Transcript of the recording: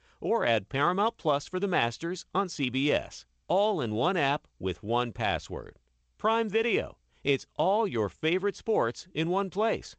or add Paramount Plus for the Masters on CBS all in one app with one password prime video it's all your favorite sports in one place